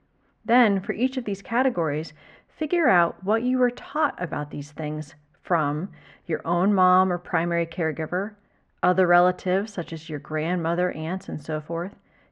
Then, for each of these categories, figure out what you were taught about these things from your own mom or primary caregiver. Other relatives, such as your grandmother, aunts, and so forth,